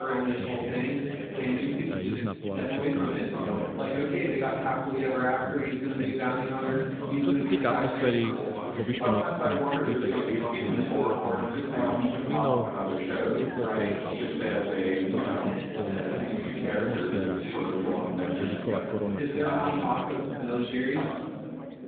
má Grónsko. južná polána čiapka má priemer 350 km a je hrubá, že 3 km. Čo sa týka atmosféry, vo výške nejak 40 až 50 km je tam vrstva riedkých plynov, zostávalo so teplotou a potom v 130 km sa začína ionosféra a vodíková korona siaha až do výšky 20 000 km.